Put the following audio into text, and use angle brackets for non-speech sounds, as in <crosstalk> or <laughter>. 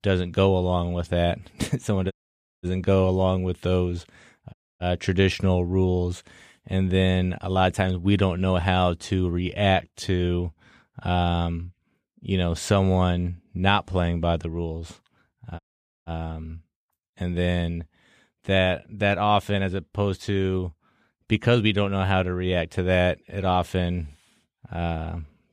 doesn't go along with that. <laughs> someone doesn't go along with those uh, traditional rules. And then a lot of times we don't know how to react to, um, you know, someone not playing by the rules. Um, and then, that, that often as opposed to because we don't know how to react to that it often